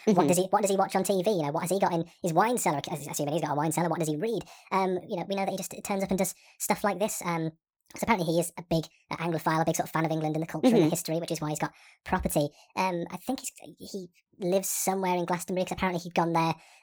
what does he what does he watch on tv you know what has he got in his wine cellar assuming he's got a wine cellar what does he read um, you know we know that he just turns up and does stuff like this um, So apparently he is a big uh, anglophile a big sort of fan of england and the culture mm-hmm. and the history which is why he's got property um, i think he's he lives somewhere in glastonbury because apparently he'd gone there